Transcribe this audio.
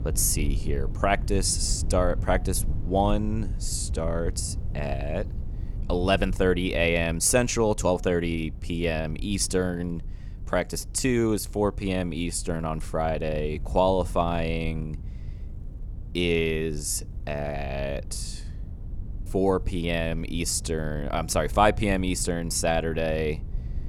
Let's see here. Practice start practice one starts at eleven thirty AM Central, twelve thirty PM Eastern. Practice two is four PM Eastern on Friday. Qualifying is at four PM Eastern. I'm sorry, five PM Eastern Saturday